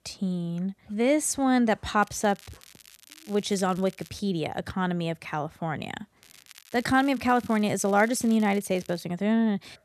This one that pops up, which is on Wikipedia, economy of California. The economy of California is the largest in the United States, boasting Ugh.